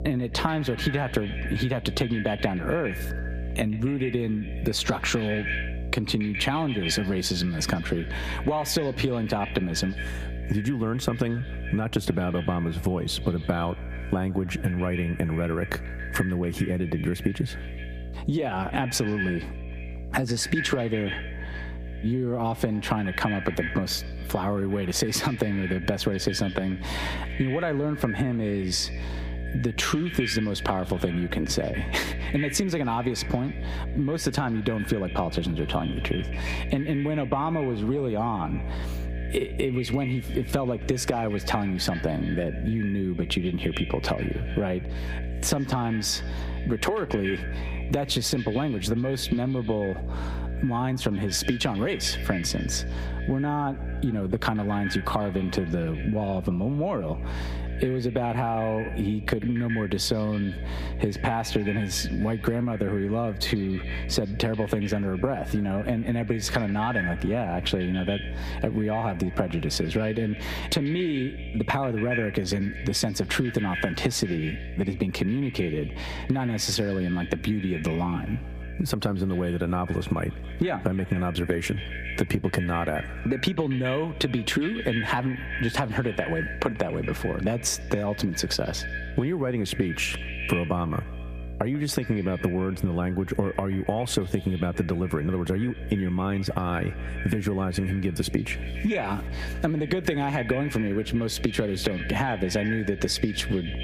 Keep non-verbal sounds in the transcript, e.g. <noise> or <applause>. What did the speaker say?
And at times, what he'd have, to, he'd have to take me back down to Earth and root it in the structural continued challenges of racism in this country, while still appealing to optimism. Did you learn something, not just about Obama's voice, but about language and writing and rhetoric from the way he edited your speeches? Yeah, absolutely. As a speechwriter, you're often trying to come up with the most flowery way to say something or the best way to say something. You know what I learned from him is the truth is the most powerful thing you can say, <laughs> and that seems like an obvious point. Most of the time, you don't feel like politicians are telling you the truth, and and when Obama was really on, it, it was when he f- it felt like this guy was telling you something that you knew but you didn't hear people tell you. Right? Sometimes, rhetorically. That's just simple language. The most memorable lines from his speech on race, for instance, were not, you know, the kind of lines you carve into the wall of a memorial. It was about how he could no more disown his pastor than his white grandmother who he loved who said terrible things under her breath, you know. And and everybody's kind of nodding, like, yeah, actually, you know, that we all have these prejudices, right? And to me, the power of the rhetoric is in the sense of truth and authenticity. That is being communicated, not necessarily in like the beauty of the line. Sometimes in the way that a novelist might, yeah, by making an observation that people can nod at. That people know to be true and haven't just haven't heard it that way, put it that way before. That's the ultimate success. When you're writing a speech for Obama, are you just thinking about the words and the language, or are you also thinking about the delivery? In other words, are you in your mind's eye visualizing him give the speech? Yeah. I mean, the good thing I had going for me, which most speechwriters don't have, is I knew that the speech would